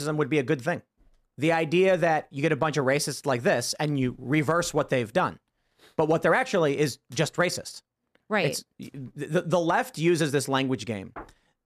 would be a good thing. The idea that you get a bunch of racists like this and you reverse what they've done, but what they're actually is just racist. Right. It's, the the left uses this language game.